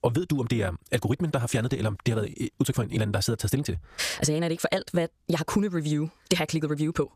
Og ved du, om det er algoritmen, der har fjernet det, eller om det har været udtryk for en eller anden, der har sidder og taget stilling til det? Altså jeg aner det ikke, for alt hvad jeg har kunnet review, det har jeg klikket review på.